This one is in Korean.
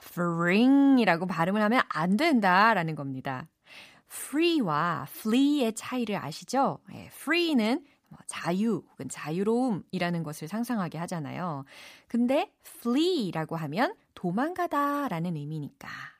fring 이라고 발음을 하면 안 된다 라는 겁니다. free 와 flee의 차이를 아시죠? 네, free 는뭐 자유 혹은 자유로움이라는 것을 상상하게 하잖아요. 근데 flee 라고 하면 도망가다 라는 의미니까.